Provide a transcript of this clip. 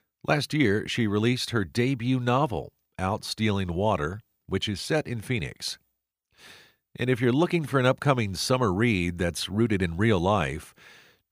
Last year, she released her debut novel, Out Stealing Water, which is set in Phoenix. And if you're looking for an upcoming summer read that's rooted in real life,